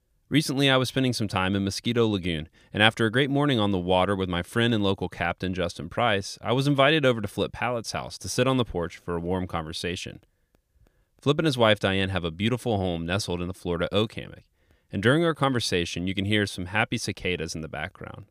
Recently, I was spending some time in Mosquito Lagoon, and after a great morning on the water with my friend and local Captain Justin Price, I was invited over to Flip Pallet's house to sit on the porch for a warm conversation. Flip and his wife Diane have a beautiful home nestled in the Florida Oak Hammock. And during our conversation, you can hear some happy cicadas in the background,